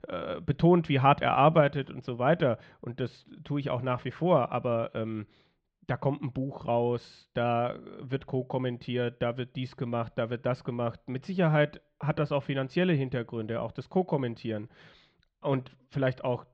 äh, betont, wie hart er arbeitet und so weiter, und das tue ich auch nach wie vor. Aber ähm, da kommt ein Buch raus, da wird Co-Kommentiert, da wird dies gemacht, da wird das gemacht. Mit Sicherheit hat das auch finanzielle Hintergründe, auch das Co-Kommentieren und vielleicht auch